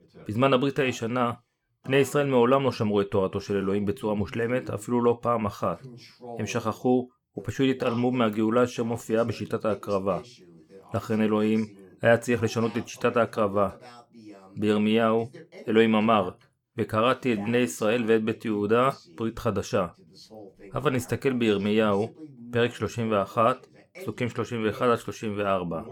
בזמן הברית הישנה, בני ישראל מעולם לא שמרו את תורתו של אלוהים בצורה מושלמת, אפילו לא פעם אחת. הם שכחו ופשוט התעלמו מהגאולה אשר מופיעה בשיטת ההקרבה. לכן אלוהים היה צריך לשנות את שיטת ההקרבה. בירמיהו, אלוהים אמר, וקראתי את בני ישראל ואת בית יהודה, ברית חדשה. הבה נסתכל בירמיהו, פרק 31, פסוקים 31-34.